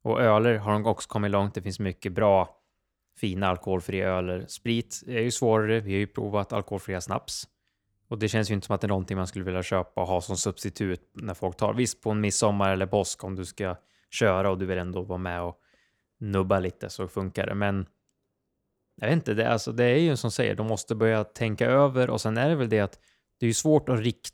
Och öler har de också kommit långt, det finns mycket bra fina alkoholfria öler. Sprit är ju svårare, vi har ju provat alkoholfria snaps. Och det känns ju inte som att det är någonting man skulle vilja köpa och ha som substitut när folk tar, visst på en midsommar eller påsk om du ska köra och du vill ändå vara med och nubba lite så funkar det, men... Jag vet inte, det, alltså det är ju som säger, de måste börja tänka över och sen är det väl det att det är ju svårt att